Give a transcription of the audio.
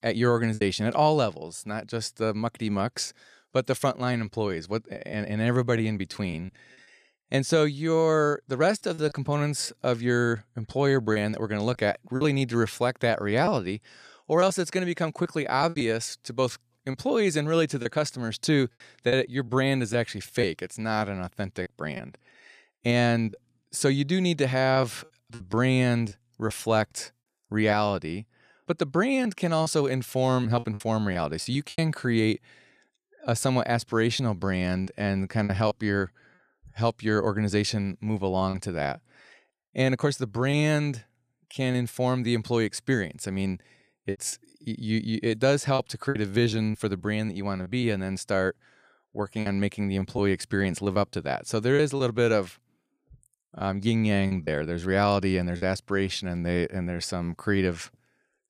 at your organization at all levels not just the muckety mucks but the frontline employees what, and, and everybody in between. And so your the rest of the components of your employer brand that we're going to look at really need to reflect that reality or else it's going to become quickly obvious to both Employees and really to their customers too, that your brand is actually fake. It's not an authentic brand. And so you do need to have the brand reflect reality, but the brand can also inform help inform reality. So you can create a somewhat aspirational brand and kind of help your help your organization move along to that. And of course, the brand can inform the employee experience. I mean, it's, you, you, it does help to create a vision for the brand that you want to be and then start working on making the employee experience live up to that. So there is a little bit of um, yin yang there. There's reality and there's aspiration and, they, and there's some creative